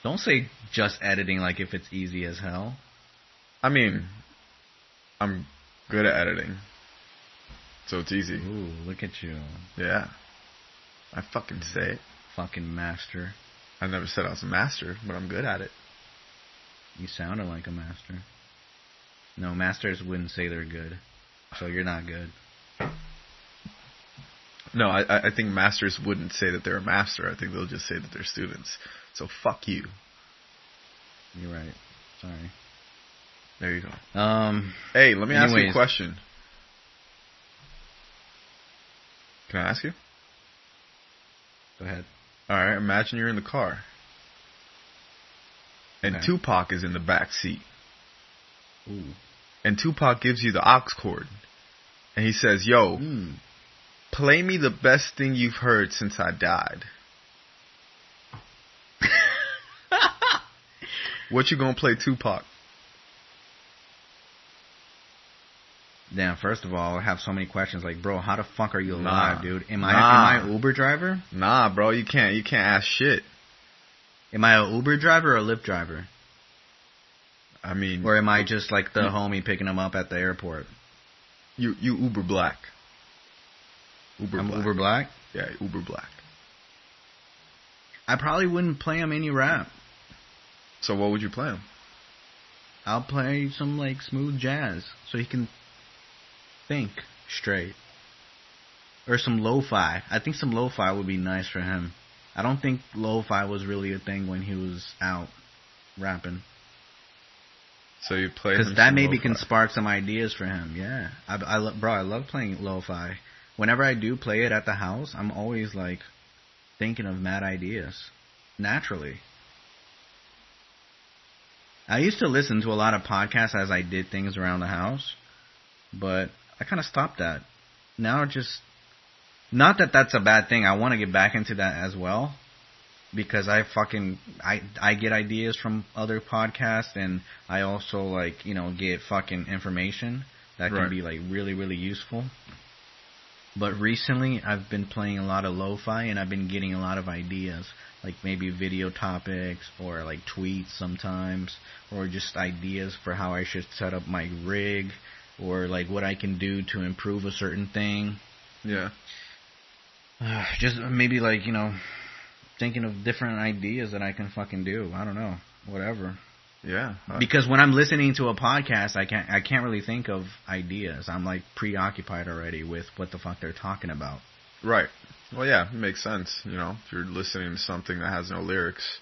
Don't say just editing like if it's easy as hell. I mean, I'm good at editing, so it's easy. Ooh, look at you. Yeah. I fucking mm. say it. Fucking master. I never said I was a master, but I'm good at it. You sounded like a master. no masters wouldn't say they're good, so you're not good no i I think masters wouldn't say that they're a master. I think they'll just say that they're students. so fuck you. you're right. sorry there you go. um, hey, let me anyways. ask you a question. Can I ask you? go ahead all right imagine you're in the car and okay. tupac is in the back seat Ooh. and tupac gives you the ox chord and he says yo mm. play me the best thing you've heard since i died what you gonna play tupac Damn! First of all, I have so many questions. Like, bro, how the fuck are you alive, nah, dude? am nah. I, am I an Uber driver? Nah, bro, you can't. You can't ask shit. Am I a Uber driver or a Lyft driver? I mean, or am I just like the you, homie picking him up at the airport? You, you Uber black. Uber. i Uber black. Yeah, Uber black. I probably wouldn't play him any rap. So what would you play him? I'll play some like smooth jazz, so he can. Think straight or some lo fi. I think some lo fi would be nice for him. I don't think lo fi was really a thing when he was out rapping. So you play because that maybe lo-fi. can spark some ideas for him. Yeah. I, I love, bro. I love playing lo fi. Whenever I do play it at the house, I'm always like thinking of mad ideas naturally. I used to listen to a lot of podcasts as I did things around the house, but. I kind of stopped that. Now just not that that's a bad thing. I want to get back into that as well because I fucking I I get ideas from other podcasts and I also like, you know, get fucking information that can right. be like really really useful. But recently I've been playing a lot of lo-fi and I've been getting a lot of ideas like maybe video topics or like tweets sometimes or just ideas for how I should set up my rig or like what i can do to improve a certain thing yeah uh, just maybe like you know thinking of different ideas that i can fucking do i don't know whatever yeah I- because when i'm listening to a podcast i can't i can't really think of ideas i'm like preoccupied already with what the fuck they're talking about right well yeah makes sense you know if you're listening to something that has no lyrics